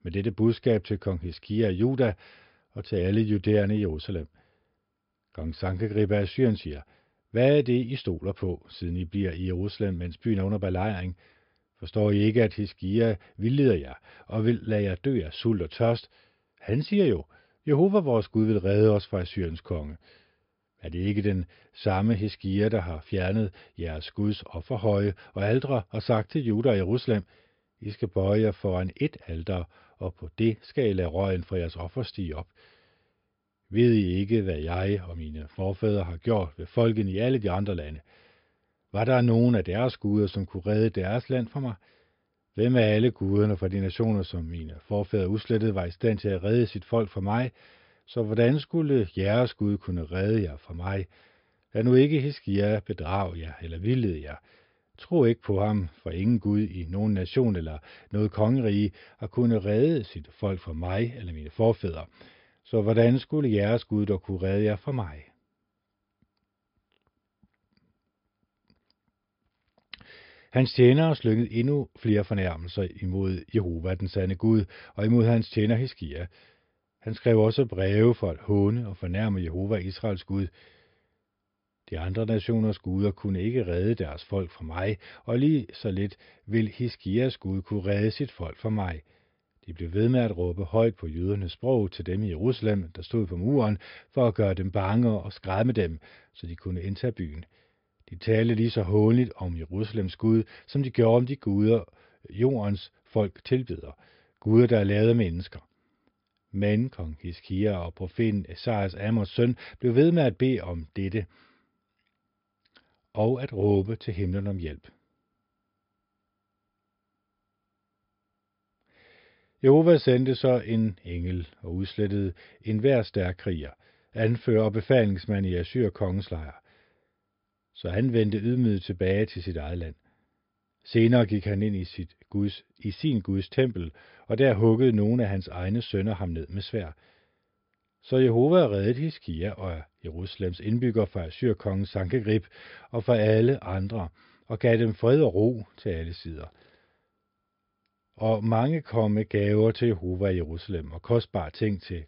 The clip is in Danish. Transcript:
med dette budskab til kong Hiskia af Juda og til alle judæerne i Jerusalem. Kong Sankarib af Assyren siger, hvad er det, I stoler på, siden I bliver i Jerusalem, mens byen er under belejring? Forstår I ikke, at Hiskia vildleder jer og vil lade jer dø af sult og tørst? Han siger jo, Jehova, vores Gud, vil redde os fra Assyriens konge. Er det ikke den samme Heskia, der har fjernet jeres Guds offerhøje og aldre og sagt til juder i Jerusalem, I skal bøje jer en et alder, og på det skal I lade røgen for jeres offer stige op? Ved I ikke, hvad jeg og mine forfædre har gjort ved folken i alle de andre lande? Var der nogen af deres guder, som kunne redde deres land for mig? Hvem af alle guderne fra de nationer, som mine forfædre uslettede, var i stand til at redde sit folk fra mig? Så hvordan skulle jeres Gud kunne redde jer fra mig? Lad nu ikke hiske jer, bedrag jer eller vildlede jer. Tro ikke på ham, for ingen Gud i nogen nation eller noget kongerige har kunnet redde sit folk fra mig eller mine forfædre. Så hvordan skulle jeres Gud dog kunne redde jer fra mig? Hans tjener slyngede endnu flere fornærmelser imod Jehova, den sande Gud, og imod hans tjener Hiskia. Han skrev også breve for at håne og fornærme Jehova, Israels Gud. De andre nationers guder kunne ikke redde deres folk fra mig, og lige så lidt vil Hiskias Gud kunne redde sit folk fra mig. De blev ved med at råbe højt på jødernes sprog til dem i Jerusalem, der stod på muren, for at gøre dem bange og skræmme dem, så de kunne indtage byen. De talte lige så hånligt om Jerusalems Gud, som de gjorde om de guder, jordens folk tilbeder, guder, der er lavet af mennesker. Men kong Hiskia og profeten Esaias Amors søn blev ved med at bede om dette og at råbe til himlen om hjælp. Jehova sendte så en engel og udslettede en stærk kriger, anfører og befalingsmand i Assyr kongens Lejre så han vendte ydmyget tilbage til sit eget land. Senere gik han ind i, sit guds, i sin guds tempel, og der huggede nogle af hans egne sønner ham ned med svær. Så Jehova reddede Hiskia og Jerusalems indbygger fra syrkongen Sanke Grib og for alle andre, og gav dem fred og ro til alle sider. Og mange kom med gaver til Jehova i Jerusalem og kostbare ting til